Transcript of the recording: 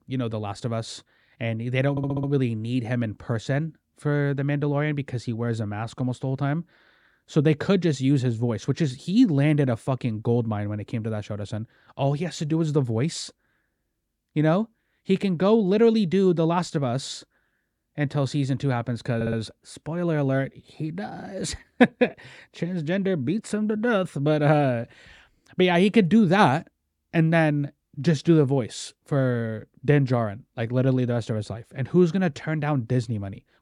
you know, The Last of Us and they don't really need him in person for the Mandalorian because he wears a mask almost the whole time. So they could just use his voice, which is he landed a fucking gold mine when it came to that show to son. All he has to do is the voice. You know? He can go literally do the last of us until season two happens because spoiler alert, he does. Transgender beats him to death, but uh but yeah, he could do that, and then just do the voice for Jaren like literally the rest of his life. And who's gonna turn down Disney money